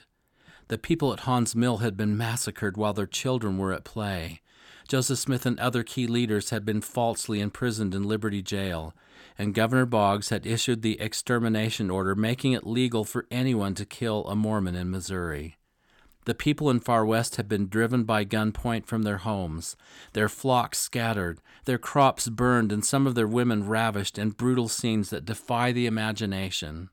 The people at Hans Mill had been massacred while their children were at play. Joseph Smith and other key leaders had been falsely imprisoned in Liberty Jail, and Governor Boggs had issued the extermination order making it legal for anyone to kill a Mormon in Missouri. The people in Far West had been driven by gunpoint from their homes, their flocks scattered, their crops burned and some of their women ravished in brutal scenes that defy the imagination.